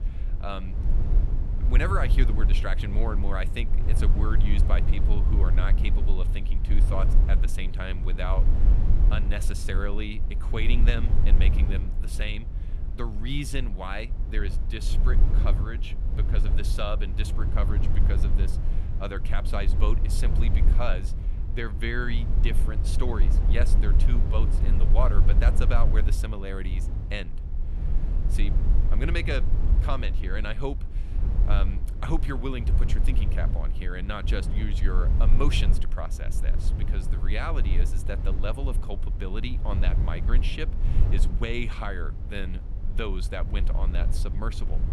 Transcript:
Um, whenever I hear the word distraction more and more, I think it's a word used by people who are not capable of thinking two thoughts at the same time without unnecessarily equating them and making them the same. The reason why there is disparate coverage because of this sub and disparate coverage because of this other capsized boat is simply because they're very different stories. Yes, they're two boats in the water, but that's about where the similarities end. See, I'm gonna make a comment here and I hope um, I hope you're willing to put your thinking cap on here and not just use your emotions to process this, because the reality is is that the level of culpability on that migrant ship is way higher than those that went on that submersible.